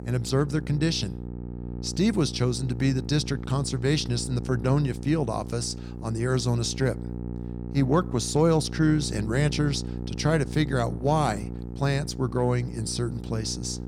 and observe their condition. Steve was chosen to be the district conservationist in the Ferdonia field office on the Arizona Strip. He worked with soils crews and ranchers to try to figure out why plants were growing in certain places.